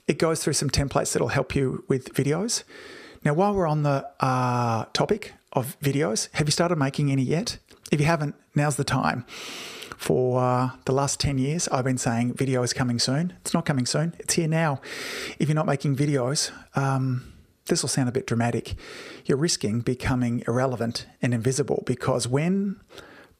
It goes through some templates that'll help you with videos. Now, while we're on the uh, topic of videos, have you started making any yet? If you haven't, now's the time. For uh, the last 10 years, I've been saying video is coming soon. It's not coming soon, it's here now. If you're not making videos, um, this will sound a bit dramatic. You're risking becoming irrelevant and invisible because when